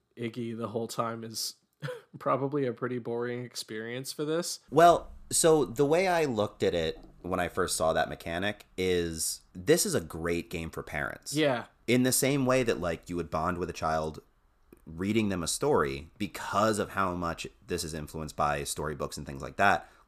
Iggy the whole time is probably a pretty boring experience for this. Well, so the way I looked at it, when i first saw that mechanic is this is a great game for parents yeah in the same way that like you would bond with a child reading them a story because of how much this is influenced by storybooks and things like that